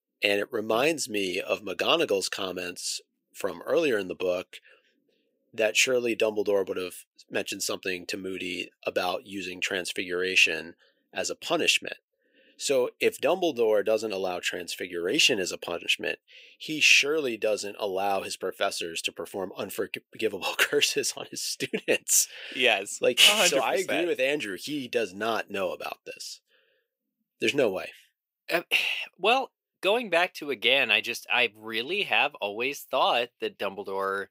and it reminds me of McGonagall's comments from earlier in the book that surely Dumbledore would have mentioned something to Moody about using transfiguration as a punishment so if dumbledore doesn't allow transfiguration as a punishment he surely doesn't allow his professors to perform unforgivable curses on his students yes like 100%. so i agree with andrew he does not know about this there's no way uh, well going back to again i just i really have always thought that dumbledore